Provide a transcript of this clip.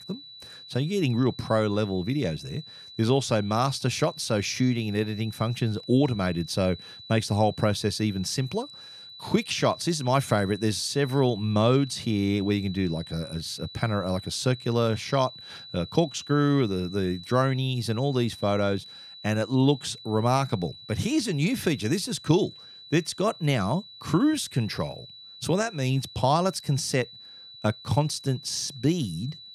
them. So you're getting real pro level videos there. There's also master shots so shooting and editing functions automated so makes the whole process even simpler. Quick shots. This is my favourite. There's several modes here where you can do like a a, a panor- like a circular shot, a corkscrew, the the dronies, and all these photos, and it looks remarkable. But here's a new feature. This is cool. It's got now cruise control. So what that means, pilots can set a constant speed